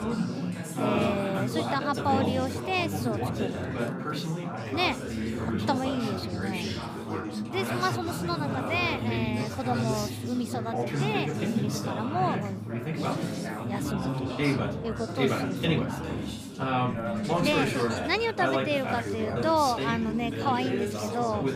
、えー、そういった葉っぱを利用して巣を作ると、ね、頭いいんですよねで、まあ、その巣の中で、えー、子供を産み育てて、えー、自らも、えー、休むということをするそうです。で、何を食べているかというと、あのね、可愛い,いんですけど